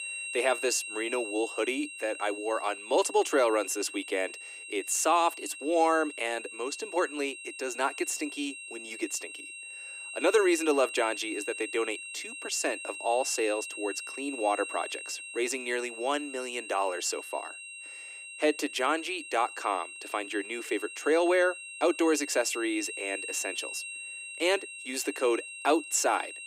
they have this merino wool hoodie that i wore on multiple trail runs this weekend it's soft it's warm and most importantly it does not get stinky when you get stinky another reason to love jonji is that they donate 2% of all sales towards clean water projects raising nearly $1 million so far head to jonji.com to find your new favorite trail wear outdoors accessories and essentials and use the code outside